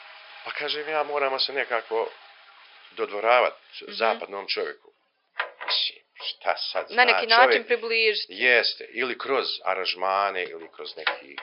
pa kažem ja moramo se nekako dodvoravati mm-hmm. zapadnom čovjeku. Šta sad Na neki znači, način približiti. Jeste, ili kroz aranžmane ili kroz neki,